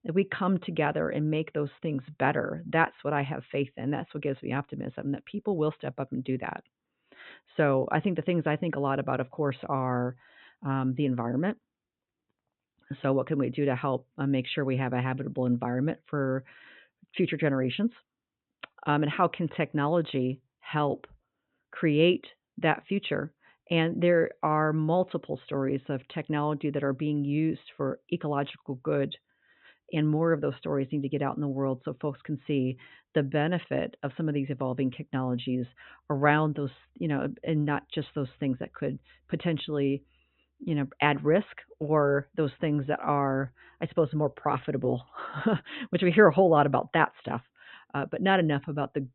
that we come together and make those things better, that's what I have faith in. That's what gives me optimism that people will step up and do that. So, I think the things I think a lot about, of course, are um, the environment. So, what can we do to help uh, make sure we have a habitable environment for future generations? Um, and how can technology help create that future? And there are multiple stories of technology that are being used for ecological good and more of those stories need to get out in the world so folks can see the benefit of some of these evolving technologies around those you know and not just those things that could potentially you know add risk or those things that are i suppose more profitable which we hear a whole lot about that stuff uh, but not enough about the